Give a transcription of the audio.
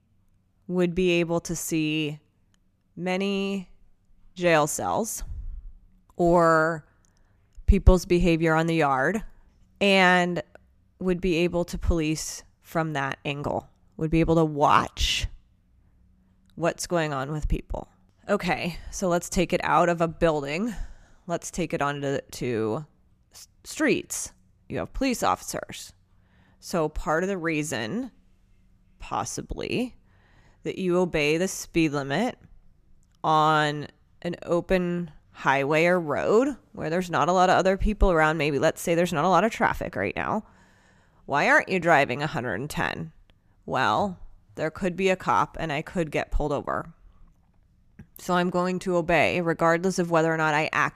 would be able to see many jail cells or people's behavior on the yard and would be able to police from that angle. Would be able to watch what's going on with people. Okay, so let's take it out of a building. Let's take it onto to streets. You have police officers. So part of the reason possibly that you obey the speed limit on an open Highway or road where there's not a lot of other people around, maybe let's say there's not a lot of traffic right now. Why aren't you driving 110? Well, there could be a cop and I could get pulled over. So I'm going to obey regardless of whether or not I